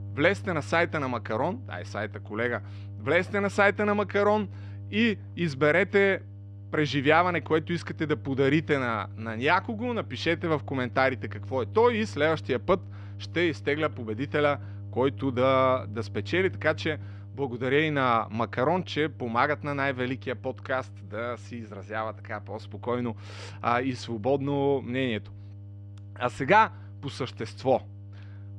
Влезте на сайта на Макарон. Дай сайта, колега. Влезте на сайта на Макарон и изберете преживяване, което искате да подарите на, на някого. Напишете в коментарите какво е то. И следващия път ще изтегля победителя, който да, да спечели. Така че благодаря и на Макарон, че помагат на най-великия подкаст да си изразява така по-спокойно а, и свободно мнението. А сега по същество.